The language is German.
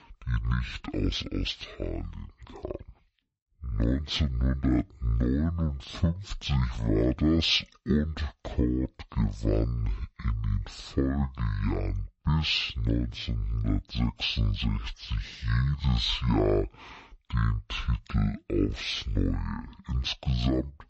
die nicht aus Australien kamen. 1959 war das und Kort gewann in den Folgejahren bis 1966 jedes Jahr den Titel aufs Neue. Insgesamt